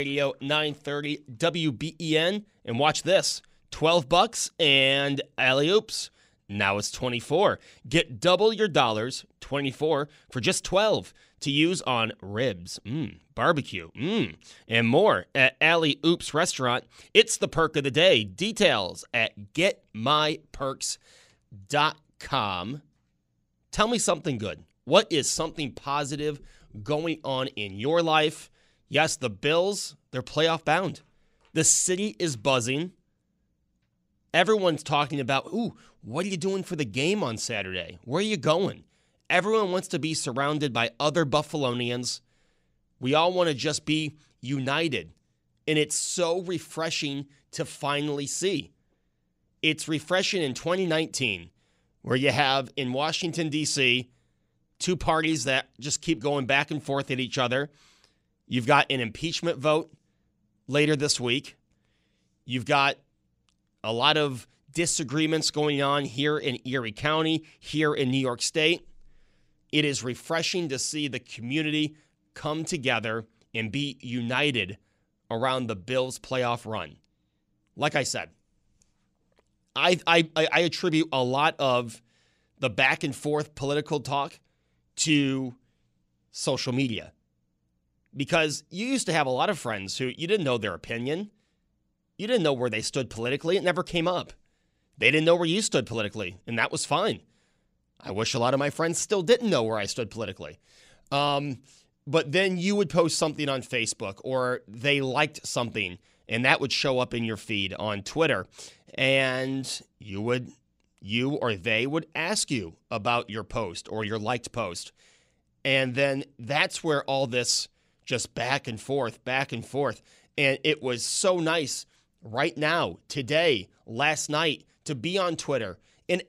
930 WBEN. And watch this 12 bucks and alley oops. Now it's 24. Get double your dollars, 24 for just 12 to use on ribs, mmm, barbecue, mmm, and more at Alley Oops restaurant. It's the perk of the day. Details at getmyperks.com. Tell me something good. What is something positive going on in your life? Yes, the bills, they're playoff bound. The city is buzzing. Everyone's talking about, ooh, what are you doing for the game on Saturday? Where are you going? Everyone wants to be surrounded by other Buffalonians. We all want to just be united. And it's so refreshing to finally see. It's refreshing in 2019, where you have in Washington, D.C., two parties that just keep going back and forth at each other. You've got an impeachment vote later this week. You've got. A lot of disagreements going on here in Erie County, here in New York State. It is refreshing to see the community come together and be united around the Bills' playoff run. Like I said, I, I, I attribute a lot of the back and forth political talk to social media because you used to have a lot of friends who you didn't know their opinion you didn't know where they stood politically it never came up they didn't know where you stood politically and that was fine i wish a lot of my friends still didn't know where i stood politically um, but then you would post something on facebook or they liked something and that would show up in your feed on twitter and you would you or they would ask you about your post or your liked post and then that's where all this just back and forth back and forth and it was so nice Right now, today, last night, to be on Twitter, and